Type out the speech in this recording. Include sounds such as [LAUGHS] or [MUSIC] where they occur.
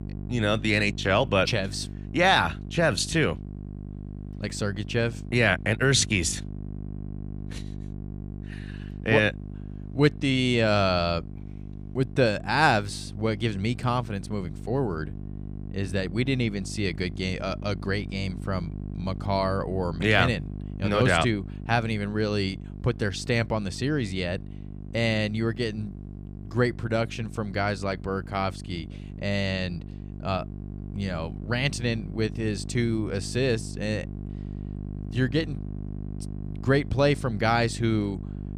you know the NHL but Chev's Yeah, Chev's too. Like Chev, Yeah, and Erskys. [LAUGHS] yeah. well, with the uh, with the Avs, what gives me confidence moving forward is that we didn't even see a good game a, a great game from Makar or McKinnon. Yeah, you know, no those doubt. two haven't even really Put their stamp on the series yet, and you were getting great production from guys like Burakovsky and, uh, you know, Ranton with his two assists. And you're getting great play from guys who,